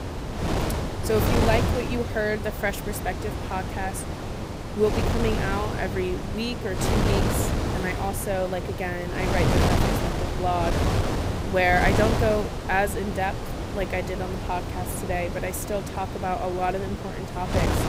So, if you liked what you heard, the Fresh Perspective podcast will be coming out every week or two weeks. And I also, like, again, I write the Fresh Perspective blog where I don't go as in depth like I did on the podcast today, but I still talk about a lot of important topics